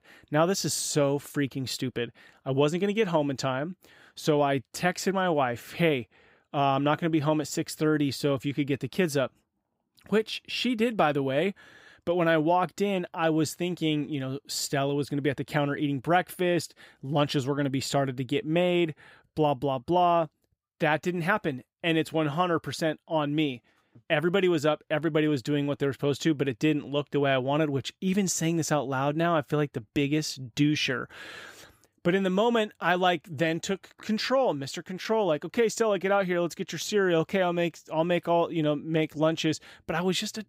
Now this is so freaking stupid. I wasn't going to get home in time, so I texted my wife, "Hey, uh, I'm not going to be home at 6:30, so if you could get the kids up." Which she did by the way, but when I walked in, I was thinking, you know, Stella was going to be at the counter eating breakfast, lunches were going to be started to get made, blah blah blah. That didn't happen, and it's 100% on me. Everybody was up, everybody was doing what they were supposed to, but it didn't look the way I wanted, which even saying this out loud now, I feel like the biggest doucher. But in the moment, I like then took control, Mr. Control, like, okay, Stella, get out here, let's get your cereal. Okay, I'll make I'll make all, you know, make lunches. But I was just a